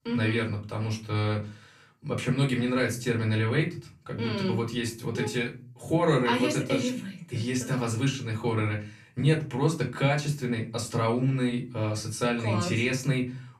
наверное, потому что, вообще, многим не нравится термин elevated, как mm-hmm. будто бы вот есть вот mm-hmm. эти хорроры вот это есть да возвышенные хорроры нет просто качественный остроумный социально интересный